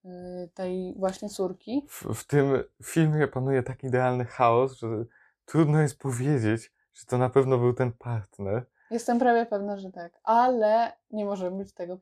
tej właśnie córki. W, w tym filmie panuje tak idealny chaos, że trudno jest powiedzieć, że to na pewno był ten partner. Jestem prawie pewna, że tak, ale nie możemy być tego